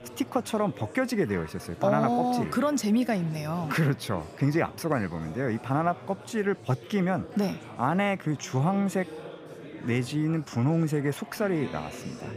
스티커처럼 벗겨지게 되어 있었어요 바나나 어, 껍질 그런 재미가 있네요 그렇죠 굉장히 앞서간 앨범인데요 이 바나나 껍질을 벗기면 네. 안에 그 주황색 내지는 분홍색의 속살이 나왔습니다.